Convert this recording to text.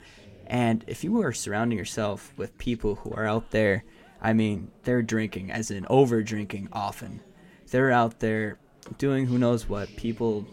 and if you are surrounding yourself with people who are out there i mean they're drinking as in over drinking often they're out there doing who knows what people